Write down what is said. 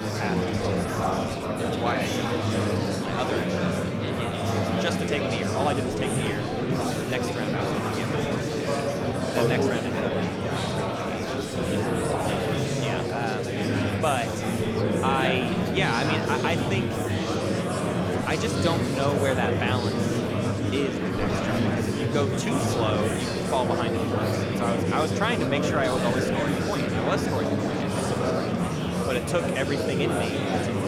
the path to war suns easier. That's why I jumped on my other Equidistant with mm-hmm. Yin was mm-hmm. just to take Mir. All I did was take Mir so that the next round I was gonna get my War Sun tech. the next round ended up being the last round of the game and just it wasn't gonna work. Yeah. Um but I yeah, I mean i I think I just don't know where that balance is with extra because if you go too slow, you fall behind in points. And so I was, I was trying to make sure I was always scoring a point, and I was scoring a point every single round. But it took everything in me to